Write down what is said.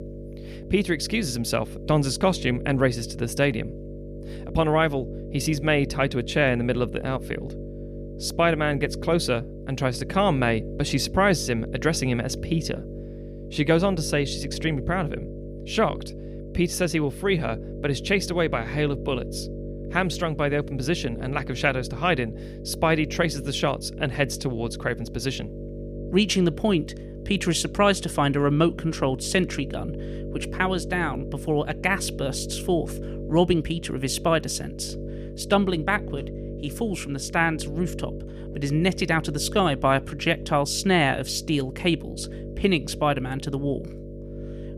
Peter excuses himself, dons his costume, and races to the stadium. Upon arrival, he sees May tied to a chair in the middle of the outfield. Spider Man gets closer and tries to calm May, but she surprises him, addressing him as Peter. She goes on to say she's extremely proud of him. Shocked, Peter says he will free her, but is chased away by a hail of bullets. Hamstrung by the open position and lack of shadows to hide in, Spidey traces the shots and heads towards Craven's position. Reaching the point, Peter is surprised to find a remote controlled sentry gun, which powers down before a gas bursts forth, robbing Peter of his spider sense. Stumbling backward, he falls from the stand's rooftop, but is netted out of the sky by a projectile snare of steel cables, pinning Spider Man to the wall.